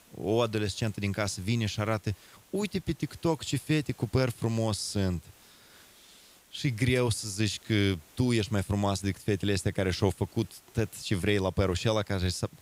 o adolescentă din casă, vine și arată, uite pe TikTok ce fete cu păr frumos sunt. Și greu să zici că tu ești mai frumoasă decât fetele astea care și-au făcut tot ce vrei la perușela ca să,